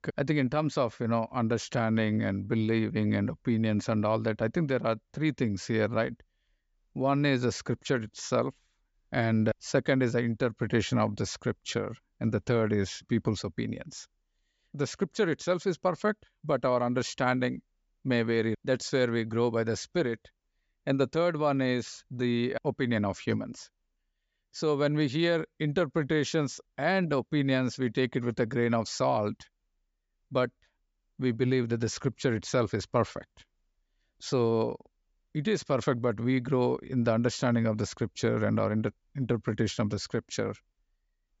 I think in terms of you know understanding and believing and opinions and all that, I think there are three things here, right? One is the Scripture itself, and second is the interpretation of the Scripture, and the third is people's opinions. The scripture itself is perfect, but our understanding may vary. That's where we grow by the spirit. And the third one is the opinion of humans. So when we hear interpretations and opinions, we take it with a grain of salt, but we believe that the scripture itself is perfect. So it is perfect, but we grow in the understanding of the scripture and our inter- interpretation of the scripture.